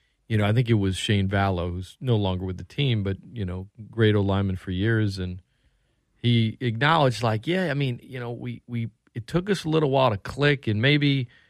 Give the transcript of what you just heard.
you know, I think it was Shane Vallow who's no longer with the team, but you know, great old lineman for years, and he acknowledged, like, yeah, I mean, you know, we we it took us a little while to click, and maybe